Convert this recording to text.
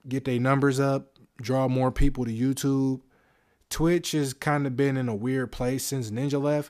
get their numbers up draw more people to youtube twitch has kind of been in a weird place since ninja